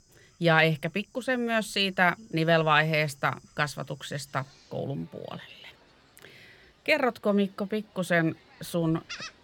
ja ehkä pikkusen myös siitä nivelvaiheesta kasvatuksesta koulun puolelle. Kerrotko Mikko pikkusen sun